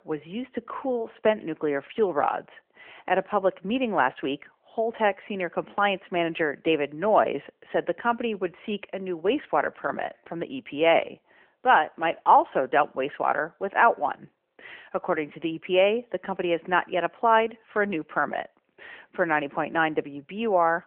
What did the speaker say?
was used to cool spent nuclear fuel rods. At a public meeting last week, Holtec senior compliance manager David Noyes said the company would seek a new wastewater permit from the EPA, but might also dump wastewater without one. According to the EPA, the company has not yet applied for a new permit. For 90.9 WBUR,